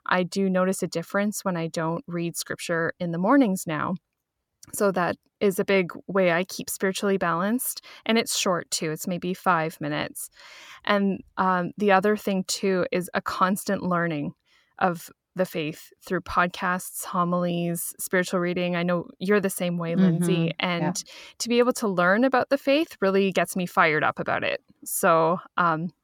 I do notice a difference when I don't read scripture in the mornings now. So, that is a big way I keep spiritually balanced. And it's short too, it's maybe five minutes. And um, the other thing too is a constant learning of the faith through podcasts, homilies, spiritual reading. I know you're the same way, mm-hmm. Lindsay. And yeah. to be able to learn about the faith really gets me fired up about it. So, um,